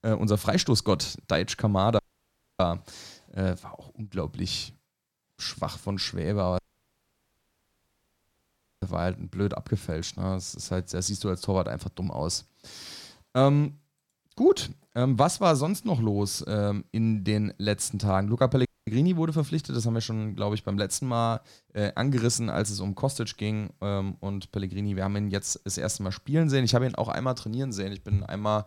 unser Freistoßgott, Deutsch Kamada, war auch unglaublich. Schwach von Schwebe, aber war halt blöd abgefälscht. Ne? Das ist halt, da siehst du als Torwart einfach dumm aus. Ähm, gut, ähm, was war sonst noch los ähm, in den letzten Tagen? Luca Pellegrini wurde verpflichtet, das haben wir schon, glaube ich, beim letzten Mal äh, angerissen, als es um Kostic ging ähm, und Pellegrini. Wir haben ihn jetzt das erste Mal spielen sehen. Ich habe ihn auch einmal trainieren sehen. Ich bin einmal